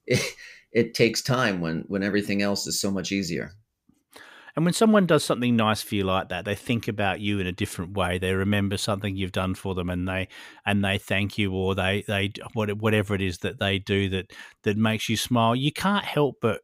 it, it takes time when when everything else is so much easier and when someone does something nice for you like that they think about you in a different way they remember something you've done for them and they and they thank you or they they whatever it is that they do that that makes you smile you can't help but